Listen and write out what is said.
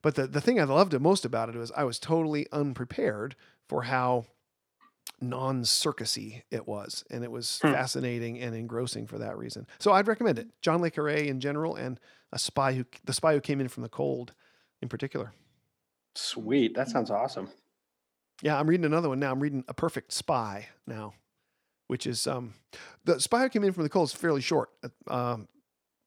but the, the thing i loved it most about it was i was totally unprepared for how non-circusy it was and it was hmm. fascinating and engrossing for that reason so i'd recommend it john le carre in general and a spy who the spy who came in from the cold in particular sweet that sounds awesome yeah i'm reading another one now i'm reading a perfect spy now which is um, the Spy Who came in from the cold is fairly short, uh, um,